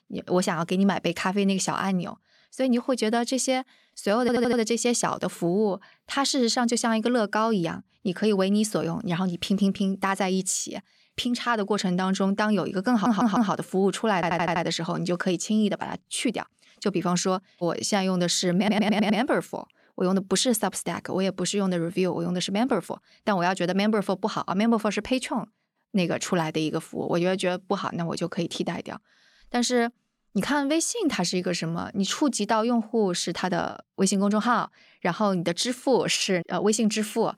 你我想要给你买杯咖啡那个小按钮。所以你会觉得这些所有的这些小的服务，它事实上就像一个乐高一样，你可以为你所用，然后你拼拼拼搭在一起，拼插的过程当中，当有一个更好的服务出来的时候，你就可以轻易的把它去掉。就比方说，我现在用的是 m e m b e r f o r 我用的不是 Substack，我也不是用的 Review，我用的是 m e m b e r f o r 但我要觉得 m e m b e r f o r 不好啊 m e m b e r f o r 是 Patreon 那个出来的一个服务，我觉得觉得不好，那我就可以替代掉。但是你看微信，它是一个什么？你触及到用户是它的微信公众号，然后你的支付是呃微信支付